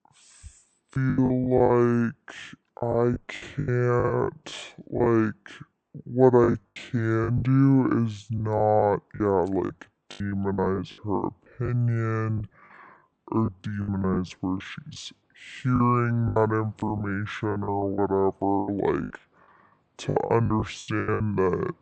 Feel like I can't, like, what I can do is not, yeah, like, demonize her opinion or demonize where she's hearing that information or whatever, like, to understand that,